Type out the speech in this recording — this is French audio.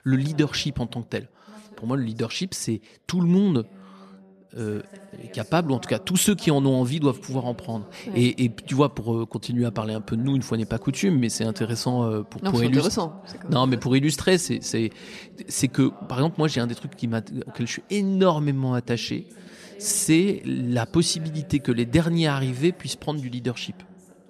le leadership en tant que tel. Pour moi, le leadership, c'est tout le monde. Euh, capable ou en tout cas tous ceux qui en ont envie doivent pouvoir en prendre ouais. et, et tu vois pour euh, continuer à parler un peu de nous une fois n'est pas coutume mais c'est intéressant euh, pour non, pour c'est illustrer c'est comme non ça. mais pour illustrer c'est, c'est c'est que par exemple moi j'ai un des trucs qui m'a... auquel je suis énormément attaché c'est la possibilité que les derniers arrivés puissent prendre du leadership